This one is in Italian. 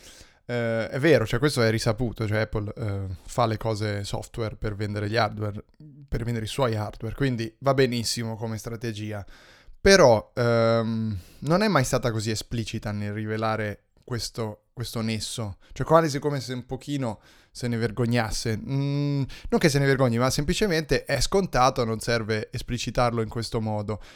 eh, è vero, cioè questo è risaputo: cioè Apple eh, fa le cose software per vendere gli hardware, per vendere i suoi hardware, quindi va benissimo come strategia. Però, um, non è mai stata così esplicita nel rivelare questo, questo nesso. Cioè, quasi come se un pochino se ne vergognasse. Mm, non che se ne vergogni, ma semplicemente è scontato, non serve esplicitarlo in questo modo.